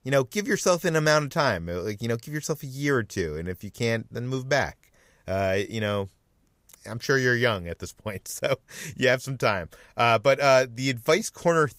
you know, give yourself an amount of time. Like, you know, give yourself a year or two. And if you can't, then move back. Uh, you know, I'm sure you're young at this point. So you have some time. Uh, but uh, the Advice Corner